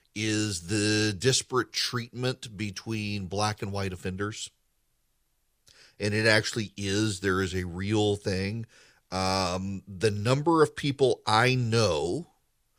is the disparate treatment between black and white offenders and it actually is there is a real thing um, the number of people i know